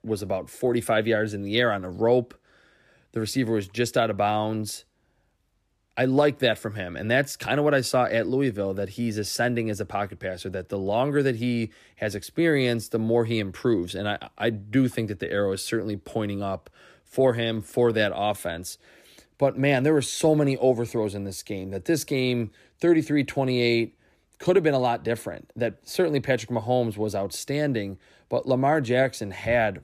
was about 45 yards in the air on a rope. The receiver was just out of bounds. I like that from him. And that's kind of what I saw at Louisville that he's ascending as a pocket passer, that the longer that he has experience, the more he improves. And I, I do think that the arrow is certainly pointing up for him, for that offense. But man, there were so many overthrows in this game that this game, 33 28 could have been a lot different that certainly Patrick Mahomes was outstanding but Lamar Jackson had